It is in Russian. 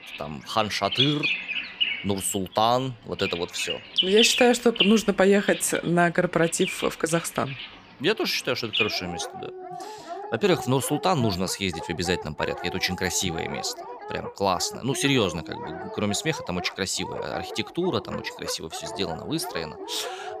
там хан Шатыр, ну султан, вот это вот все. Но я считаю, что нужно поехать на корпоратив в Казахстан. Я тоже считаю, что это хорошее место, да. Во-первых, в Нур-Султан нужно съездить в обязательном порядке. Это очень красивое место. Прям классно. Ну, серьезно, как бы, кроме смеха, там очень красивая архитектура, там очень красиво все сделано, выстроено.